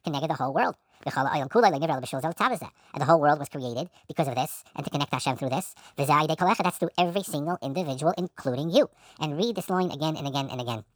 the whole world. And the whole world was created because of this, and to connect Hashem through this. That's through every single individual, including you. And read this line again and again and again.